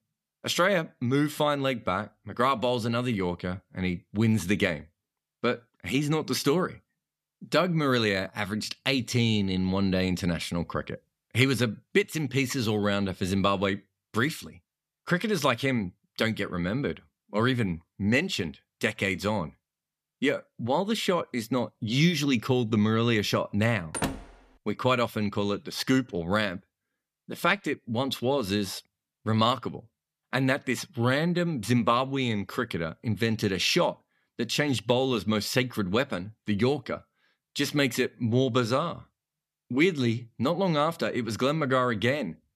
Australia move fine leg back, McGrath bowls another Yorker, and he wins the game. But he's not the story. Doug Marillia averaged 18 in one day international cricket. He was a bits and pieces all rounder for Zimbabwe briefly. Cricketers like him don't get remembered, or even mentioned, decades on. Yet, yeah, while the shot is not usually called the Marillia shot now, we quite often call it the scoop or ramp. The fact it once was is remarkable. And that this random Zimbabwean cricketer invented a shot that changed Bowler's most sacred weapon, the Yorker, just makes it more bizarre. Weirdly, not long after, it was Glenn McGrath again,